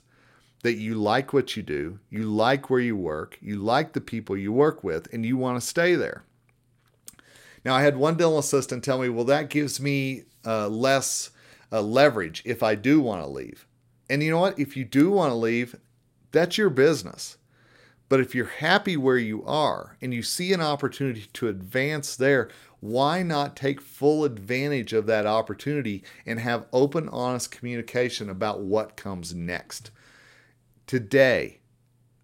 that you like what you do, you like where you work, you like the people you work with, and you want to stay there. Now, I had one dental assistant tell me, well, that gives me uh, less uh, leverage if I do want to leave. And you know what? If you do want to leave, that's your business. But if you're happy where you are and you see an opportunity to advance there, why not take full advantage of that opportunity and have open, honest communication about what comes next? Today,